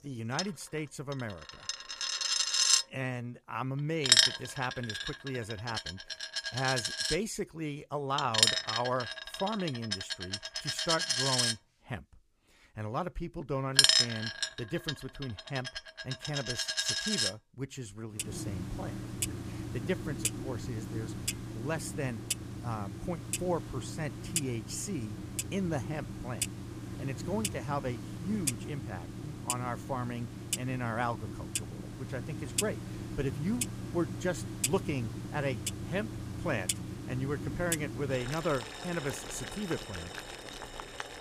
the United States of America and i'm amazed that this happened as quickly as it happened has basically allowed our farming industry to start growing hemp. and a lot of people don't understand the difference between hemp and cannabis sativa, which is really the same plant. the difference, of course, is there's less than 0.4% um, thc in the hemp plant. and it's going to have a huge impact on our farming and in our agriculture world which I think is great but if you were just looking at a hemp plant and you were comparing it with another cannabis sativa plant